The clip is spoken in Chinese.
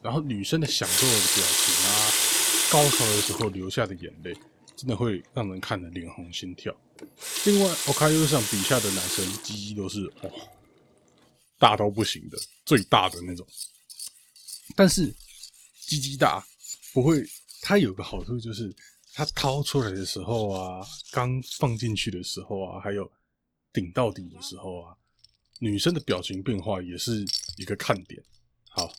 然后女生的享受的表情啊，高潮的时候流下的眼泪，真的会让人看的脸红心跳。另外，Okayu 上笔下的男生，基基都是哦，大都不行的，最大的那种。但是，鸡鸡打不会，它有个好处就是，它掏出来的时候啊，刚放进去的时候啊，还有顶到底的时候啊，女生的表情变化也是一个看点。好